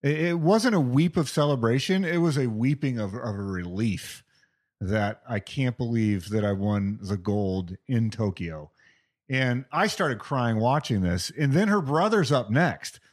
It wasn't a weep of celebration. It was a weeping of, of a relief that I can't believe that I won the gold in Tokyo. And I started crying watching this. And then her brother's up next.